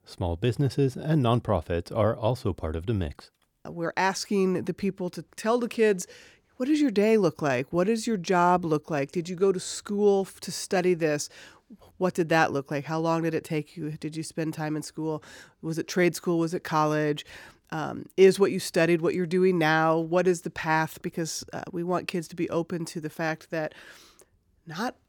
Small businesses and nonprofits are also part of the mix. We're asking the people to tell the kids, "What does your day look like? What does your job look like? Did you go to school to study this?" What did that look like? How long did it take you? Did you spend time in school? Was it trade school? Was it college? Um, is what you studied what you're doing now? What is the path? Because uh, we want kids to be open to the fact that not